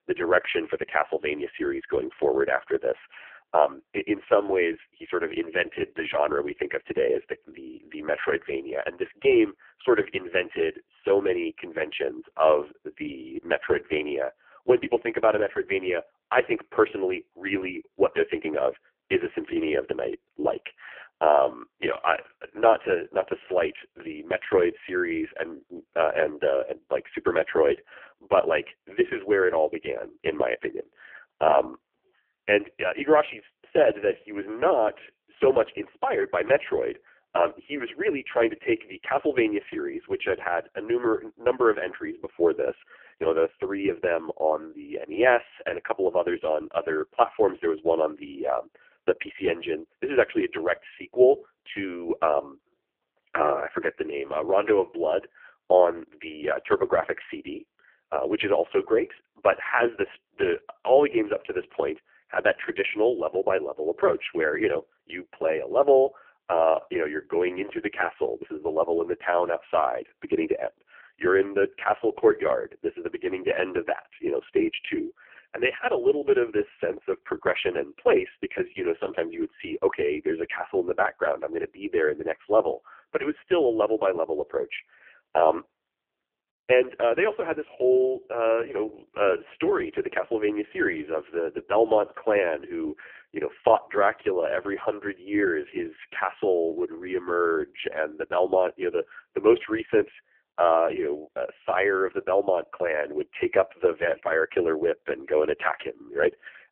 the direction for the Castlevania series going forward. After this, um, in, in some ways, he sort of invented the genre we think of today as the the, the Metroidvania, and this game sort of invented so many conventions of the Metroidvania. When people think about a Metroidvania, I think personally, really, what they're thinking of is a Symphony of the Night. Like, um, you know, I, not to not to slight the Metroid series and uh, and uh, and like Super Metroid, but like this is where it all began, in my opinion. Um, and uh, Igarashi said that he was not so much inspired by Metroid. Um, he was really trying to take the Castlevania series, which had had a numer- number of entries before this. You know, the three of them on the NES, and a couple of others on other platforms. There was one on the um, the PC Engine. This is actually a direct sequel to um, uh, I forget the name uh, Rondo of Blood on the uh, TurboGrafx CD, uh, which is also great. But has this the all the games up to this point had that traditional level by level approach, where you know you play a level. Uh, you know you 're going into the castle, this is the level in the town outside, beginning to end you 're in the castle courtyard. This is the beginning to end of that you know stage two, and they had a little bit of this sense of progression and place because you know sometimes you would see okay there 's a castle in the background i 'm going to be there in the next level, but it was still a level by level approach um. And uh, they also had this whole, uh, you know, uh, story to the Castlevania series of the the Belmont clan who, you know, fought Dracula every hundred years. His castle would reemerge, and the Belmont, you know, the the most recent, uh, you know, uh, sire of the Belmont clan would take up the vampire killer whip and go and attack him, right,